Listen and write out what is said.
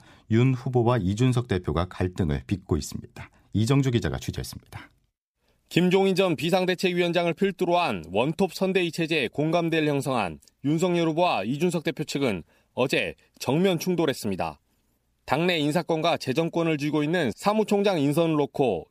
윤 후보와 이준석 대표가 갈등을 빚고 있습니다. 이정주 기자가 취재했습니다. 김종인 전 비상대책위원장을 필두로 한 원톱 선대위 체제의 공감대를 형성한 윤석열 후보와 이준석 대표 측은 어제 정면 충돌했습니다. 당내 인사권과 재정권을 쥐고 있는 사무총장 인선을 놓고